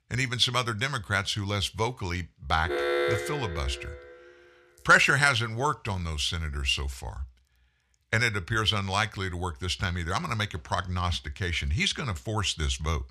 and even some other Democrats who less vocally back the filibuster. Pressure hasn't worked on those senators so far, and it appears unlikely to work this time either. I'm going to make a prognostication. He's going to force this vote.